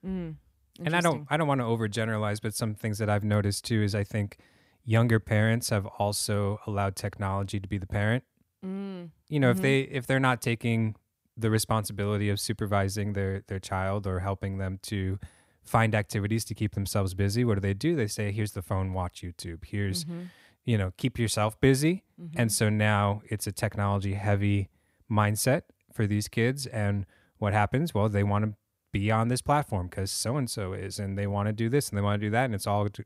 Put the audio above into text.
Mm. And I don't I don't want to overgeneralize but some things that I've noticed too is I think younger parents have also allowed technology to be the parent. Mm. You know, mm-hmm. if they if they're not taking the responsibility of supervising their their child or helping them to find activities to keep themselves busy, what do they do? They say here's the phone, watch YouTube. Here's mm-hmm. you know, keep yourself busy. Mm-hmm. And so now it's a technology heavy mindset for these kids and what happens? Well, they want to be on this platform because so and so is and they want to do this and they want to do that and it's all